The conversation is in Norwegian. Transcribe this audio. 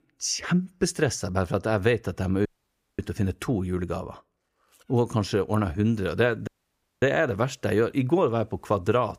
jeg bare for at jeg vet at jeg må ut og finne to julegaver. Hun har kanskje ordna 100. Det, det er det verste jeg gjør. I går var jeg på